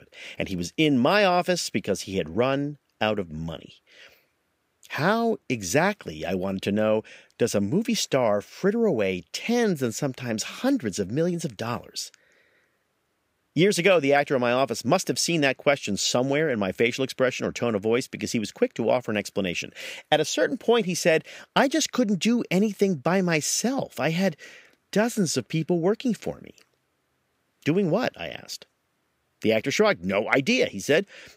And he was in my office because he had run out of money. How exactly, I wanted to know, does a movie star fritter away tens and sometimes hundreds of millions of dollars? Years ago, the actor in my office must have seen that question somewhere in my facial expression or tone of voice because he was quick to offer an explanation. At a certain point, he said, I just couldn't do anything by myself. I had. Dozens of people working for me. Doing what? I asked. The actor shrugged. No idea, he said.